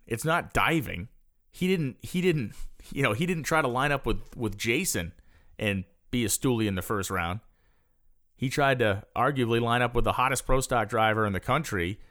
it's not diving. He didn't he didn't you know, he didn't try to line up with, with Jason and be a stoolie in the first round. He tried to arguably line up with the hottest pro stock driver in the country,